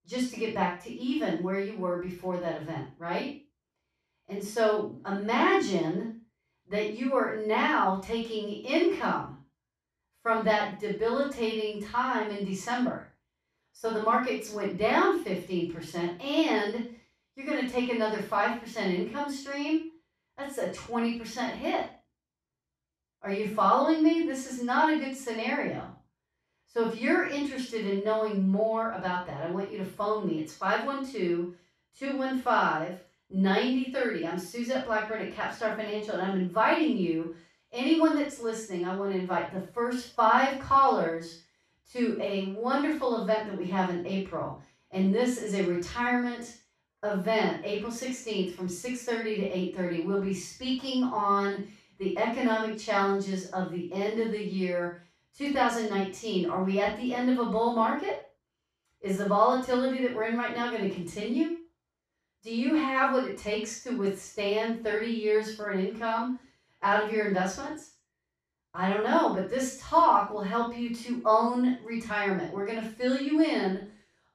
just to get back to even where you were before that event, right? And so imagine that you are now taking income from that debilitating time in December. So the markets went down 15%, and you're gonna take another 5% income stream. That's a 20% hit. Are you following me? This is not a good scenario. So if you're interested in knowing more about that, I want you to phone me. It's 512 215. 90 30. I'm Suzette Blackburn at Capstar Financial. And I'm inviting you, anyone that's listening, I want to invite the first five callers to a wonderful event that we have in April. And this is a retirement event, April 16th from 630 to 830. We'll be speaking on the economic challenges of the end of the year 2019. Are we at the end of a bull market? Is the volatility that we're in right now going to continue? Do you have what it takes to withstand 30 years for an income out of your investments? I don't know, but this talk will help you to own retirement. We're going to fill you in